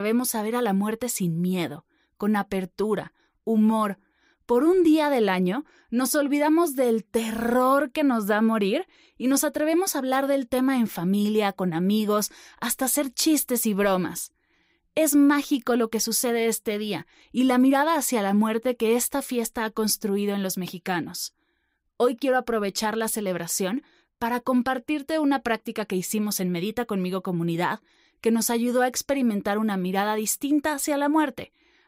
a ver a la muerte sin miedo, con apertura, humor. Por un día del año nos olvidamos del terror que nos da morir y nos atrevemos a hablar del tema en familia, con amigos, hasta hacer chistes y bromas. Es mágico lo que sucede este día y la mirada hacia la muerte que esta fiesta ha construido en los mexicanos. Hoy quiero aprovechar la celebración para compartirte una práctica que hicimos en Medita conmigo comunidad que nos ayudó a experimentar una mirada distinta hacia la muerte,